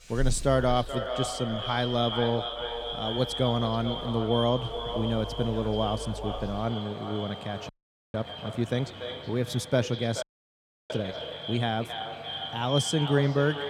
We're going to start off with just some high level. Uh, what's going on in the world? We know it's been a little while since we've been on, and we we want to catch up on a few things. But we have some special guests today. We have. Allison Greenberg